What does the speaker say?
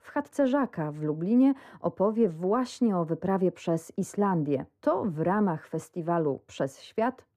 w chatce Żaka w Lublinie opowie właśnie o wyprawie przez Islandię. To w ramach festiwalu Przez Świat